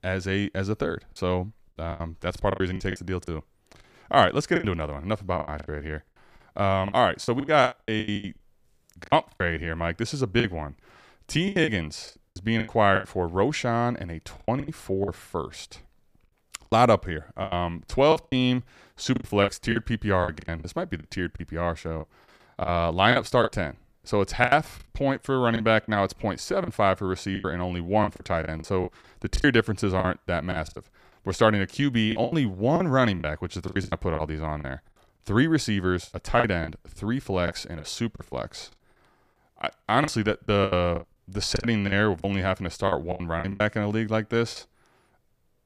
as a as a third. So um, that's part of the reason he takes the deal too. All right, let's get into another one. Enough about my trade here. Um, All right, so we got a Gump trade here, Mike. This is a big one. T. Higgins is being acquired for Roshan and a 24 first. A lot up here. Um, 12 team, super flex, tiered PPR again. This might be the tiered PPR show. Uh, lineup start 10. So it's half point for running back. Now it's 0.75 for receiver and only one for tight end. So the tier differences aren't that massive. We're starting a QB. Only one running back, which is the reason I put all these on there. Three receivers, a tight end, three flex, and a super flex. I, honestly, that the. The setting there of only having to start one running back in a league like this,